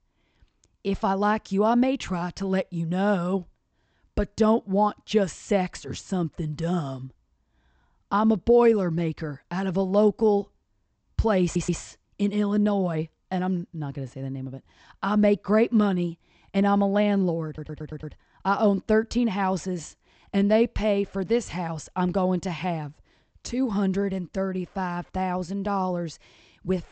If I like you, I may try to let you know, but don't want just sex or something dumb. I'm a boiler maker out of a local place in illinois and i'm not going to say the name of it i make great money and i'm a landlord i own thirteen houses and they pay for this house i'm going to have two hundred and thirty five thousand dollars with